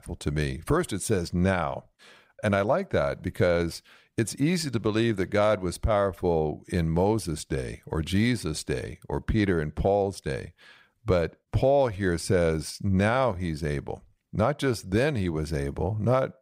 to me first it says now and i like that because it's easy to believe that god was powerful in moses day or jesus day or peter and paul's day but paul here says now he's able not just then he was able, not